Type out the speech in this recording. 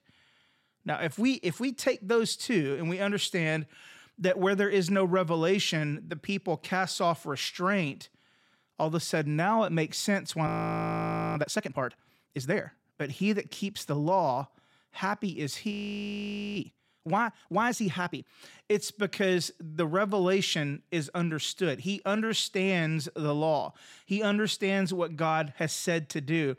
now if we if we take those two and we understand that where there is no revelation the people cast off restraint all of a sudden now it makes sense why that second part is there but he that keeps the law happy is he why why is he happy? It's because the revelation is understood. He understands the law. He understands what God has said to do.